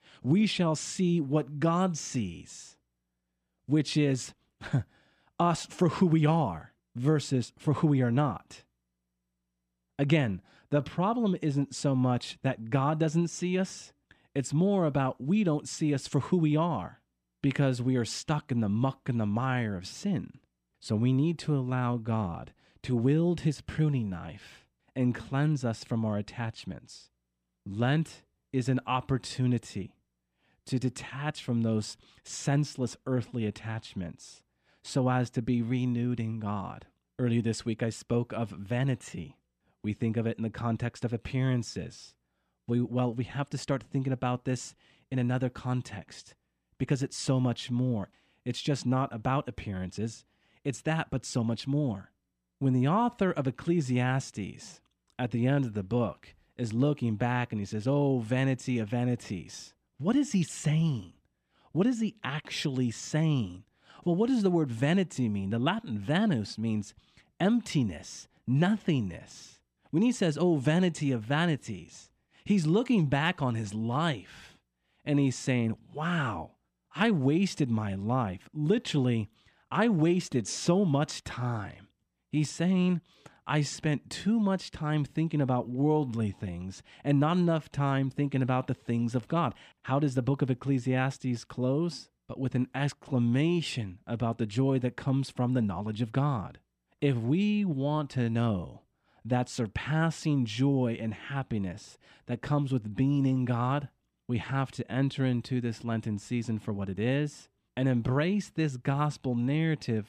We shall see what God sees, which is us for who we are versus for who we are not. Again, the problem isn't so much that God doesn't see us. It's more about we don't see us for who we are because we are stuck in the muck and the mire of sin. So we need to allow God to wield his pruning knife and cleanse us from our attachments. Lent is an opportunity to detach from those senseless earthly attachments so as to be renewed in God. Earlier this week, I spoke of vanity. We think of it in the context of appearances. Well, we have to start thinking about this in another context because it's so much more. It's just not about appearances. It's that, but so much more. When the author of Ecclesiastes at the end of the book is looking back and he says, Oh, vanity of vanities, what is he saying? What is he actually saying? Well, what does the word vanity mean? The Latin vanus means emptiness, nothingness. When he says, Oh, vanity of vanities, He's looking back on his life and he's saying, Wow, I wasted my life. Literally, I wasted so much time. He's saying, I spent too much time thinking about worldly things and not enough time thinking about the things of God. How does the book of Ecclesiastes close? But with an exclamation about the joy that comes from the knowledge of God. If we want to know, that surpassing joy and happiness that comes with being in God. We have to enter into this Lenten season for what it is and embrace this gospel